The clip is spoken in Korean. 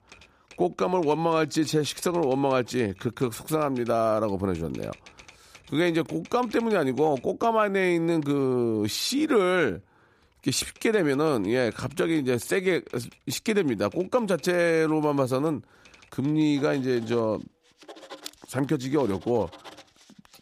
꽃감을 원망할지 제 식성을 원망할지 극극 속상합니다. 라고 보내주셨네요. 그게 이제 꽃감 때문이 아니고 꽃감 안에 있는 그 씨를 쉽게 되면은 예 갑자기 이제 세게 쉽게 됩니다 꽃감 자체로만 봐서는 금리가 이제 저 삼켜지기 어렵고